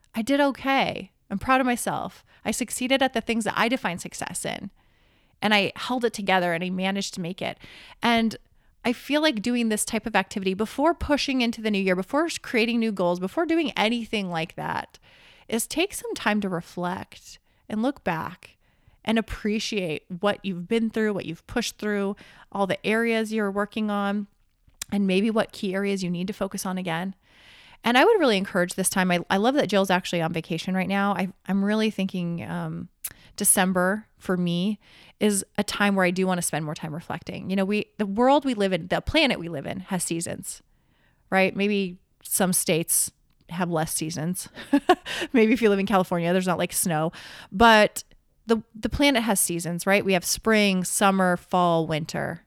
I did okay. I'm proud of myself. I succeeded at the things that I define success in and I held it together and I managed to make it. And I feel like doing this type of activity before pushing into the new year, before creating new goals, before doing anything like that, is take some time to reflect and look back and appreciate what you've been through, what you've pushed through, all the areas you're working on, and maybe what key areas you need to focus on again. And I would really encourage this time. I, I love that Jill's actually on vacation right now. I, I'm really thinking. Um, December for me is a time where I do want to spend more time reflecting. You know, we the world we live in, the planet we live in has seasons. Right? Maybe some states have less seasons. Maybe if you live in California there's not like snow, but the the planet has seasons, right? We have spring, summer, fall, winter.